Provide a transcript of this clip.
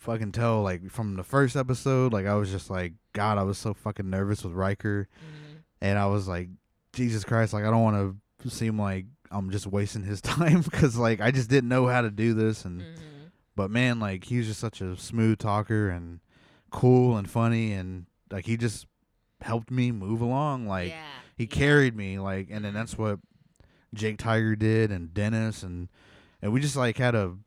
fucking tell, like, from the first episode, like I was just like, God, I was so fucking nervous with Riker, mm-hmm. and I was like, Jesus Christ, like I don't want to seem like I'm just wasting his time because like I just didn't know how to do this. And mm-hmm. but man, like he was just such a smooth talker and cool and funny, and like he just helped me move along. Like yeah. he yeah. carried me. Like and mm-hmm. then that's what Jake Tiger did and Dennis and, and we just like had a